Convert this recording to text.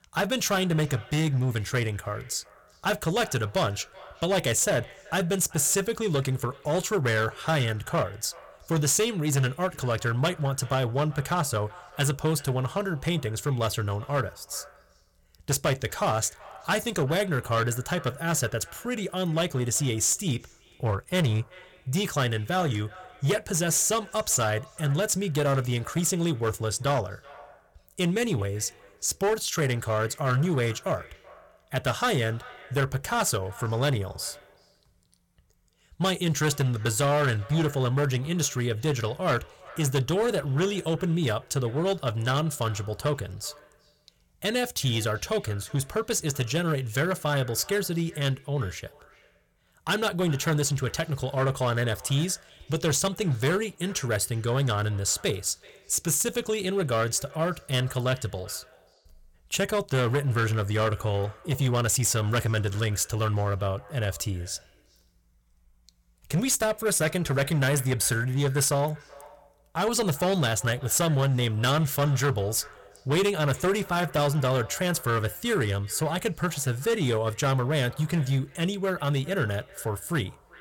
I've been trying to make a big move in trading cards. I've collected a bunch, but like I said, I've been specifically looking for ultra rare, high end cards, for the same reason an art collector might want to buy one Picasso as opposed to 100 paintings from lesser known artists. Despite the cost, I think a Wagner card is the type of asset that's pretty unlikely to see a steep, or any, decline in value. Yet possess some upside and lets me get out of the increasingly worthless dollar. In many ways, sports trading cards are New Age art. At the high end, they're Picasso for millennials. My interest in the bizarre and beautiful emerging industry of digital art is the door that really opened me up to the world of non fungible tokens. NFTs are tokens whose purpose is to generate verifiable scarcity and ownership. I'm not going to turn this into a technical article on NFTs, but there's something very interesting going on in this space, specifically in regards to art and collectibles. Check out the written version of the article if you want to see some recommended links to learn more about NFTs. Can we stop for a second to recognize the absurdity of this all? I was on the phone last night with someone named Non Fun Gerbils. Waiting on a $35,000 transfer of Ethereum so I could purchase a video of John ja Morant you can view anywhere on the internet for free.